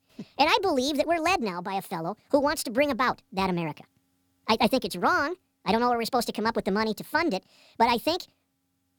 And I believe that we're led now by a fellow who wants to bring about that America. I, I think it's wrong. I don't know where we're supposed to come up with the money to fund it, but I think